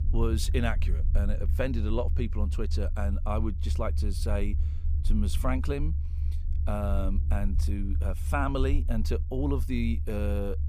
was inaccurate and it offended a lot of people on twitter and i would just like to say to ms. franklin um, and to her family and to all of the